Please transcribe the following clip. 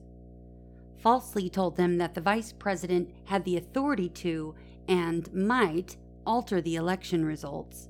Falsely told them that the Vice President had the authority to and might alter the election results,